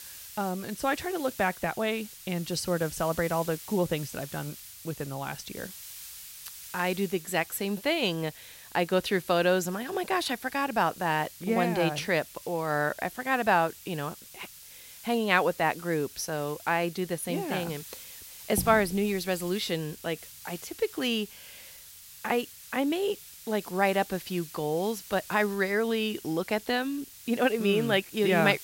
Um, and so I try to look back that way and just sort of celebrate all the cool things that I've done within the last year. I do the exact same thing. I go through photos. I'm like, oh my gosh, I forgot about that yeah. one day trip or I forgot about, you know hanging out with that group. So I do the same yeah. thing and as far as New Year's resolution, like I typically I I may like write up a few goals, but I rarely look at them. You know what I mean? Mm. Like you, yeah. you might